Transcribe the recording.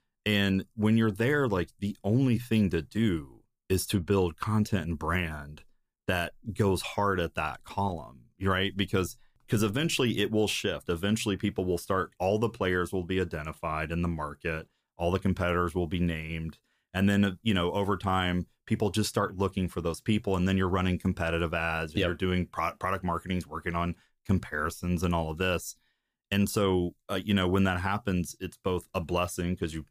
And when you're there like the only thing to do is to build content and brand that goes hard at that column right because eventually it will shift eventually people will start all the players will be identified in the market all the competitors will be named and then you know over time people just start looking for those people and then you're running competitive ads yeah. and you're doing pro- product marketing, working on comparisons and all of this and so uh, you know when that happens it's both a blessing cuz you